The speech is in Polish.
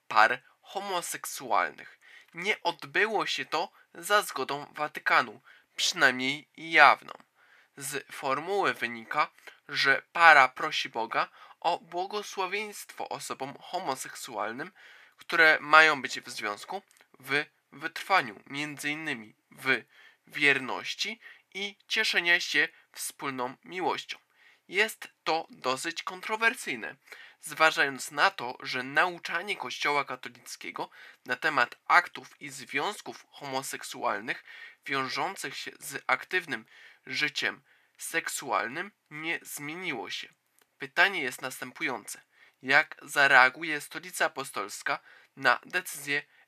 par homoseksualnych. Nie odbyło się to za zgodą Watykanu, przynajmniej jawną. Z formuły wynika, że para prosi Boga o błogosławieństwo osobom homoseksualnym, które mają być w związku, w wytrwaniu, m.in. w wierności i cieszenia się wspólną miłością. Jest to dosyć kontrowersyjne. Zważając na to, że nauczanie Kościoła katolickiego na temat aktów i związków homoseksualnych wiążących się z aktywnym życiem seksualnym nie zmieniło się, pytanie jest następujące: jak zareaguje Stolica Apostolska na decyzję